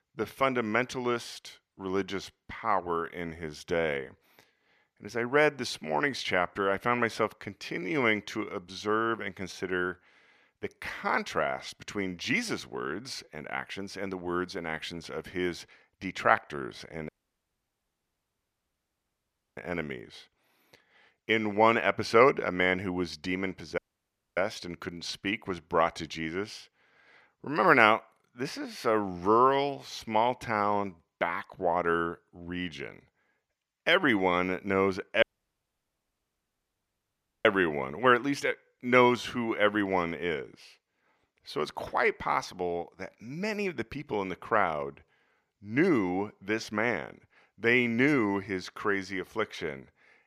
the fundamentalist religious power in his day. And as I read this morning's chapter, I found myself continuing to observe and consider. The contrast between Jesus' words and actions and the words and actions of his detractors and enemies. In one episode, a man who was demon possessed and couldn't speak was brought to Jesus. Remember now, this is a rural, small town, backwater region. Everyone knows everyone, or at least knows who everyone is. So it's quite possible that many of the people in the crowd. Knew this man. They knew his crazy affliction.